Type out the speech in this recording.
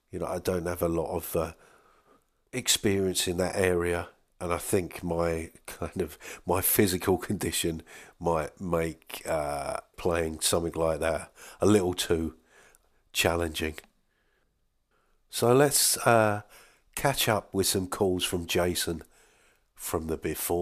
you know, I don't have a lot of uh, experience in that area. And I think my kind of my physical condition might make uh, playing something like that a little too challenging. So let's uh, catch up with some calls from Jason from the